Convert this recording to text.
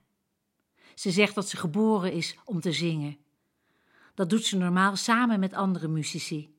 Ze zegt dat ze geboren is om te zingen. Dat doet ze normaal samen met andere muzici.